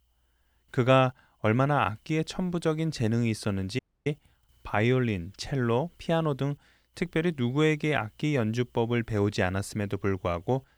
그가 얼마나 악기에 천부적인 재능이 있었는지 바이올린, 첼로, 피아노 등 특별히 누구에게 악기 연주법을 배우지 않았음에도 불구하고